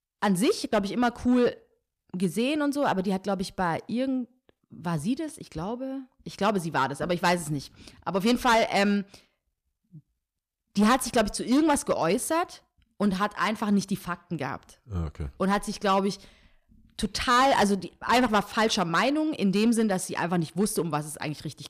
an sich, glaube ich, immer cool gesehen und so, aber die hat, glaube ich, bei irgend war sie das? Ich glaube, ich glaube, sie war das, aber ich weiß es nicht. Aber auf jeden Fall, ähm, die hat sich, glaube ich, zu irgendwas geäußert und hat einfach nicht die Fakten gehabt. Okay. Und hat sich, glaube ich, total, also die, einfach war falscher Meinung in dem Sinn, dass sie einfach nicht wusste, um was es eigentlich richtig